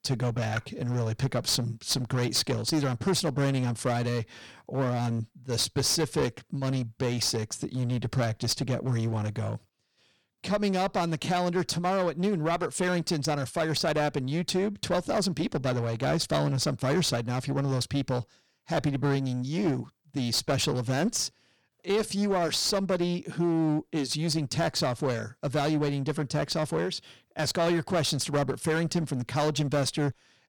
to go back and really pick up some some great skills, either on personal branding on Friday or on the specific money basics that you need to practice to get where you want to go. Coming up on the calendar tomorrow at noon, Robert Farrington's on our Fireside app and YouTube. Twelve thousand people, by the way, guys, following us on Fireside now. If you're one of those people, happy to bringing you the special events. If you are somebody who is using tech software, evaluating different tech softwares, ask all your questions to Robert Farrington from the College Investor.